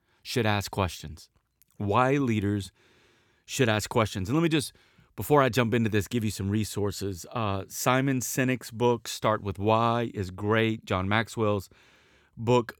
should ask questions. Why leaders should ask questions. And let me just, before I jump into this, give you some resources. Uh, Simon Sinek's book, Start With Why, is great. John Maxwell's book, uh,